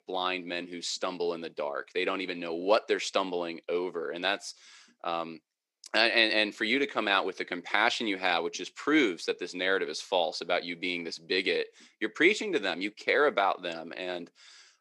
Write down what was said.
blind men who stumble in the dark, they don't even know what they're stumbling over, and that's, um, and, and for you to come out with the compassion you have, which is proves that this narrative is false about you being this bigot. You're preaching to them. You care about them, and